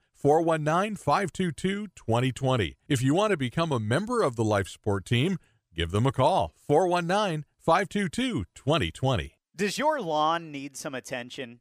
419-522-2020. If you want to become a member of the Life Support Team, give them a call 419 522 2020. Does your lawn need some attention?